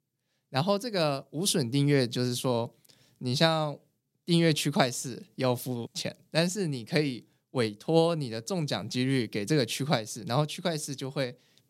然后这个无损订阅就是说，你像订阅区块式要付钱，但是你可以委托你的中奖几率给这个区块式，然后区块式就会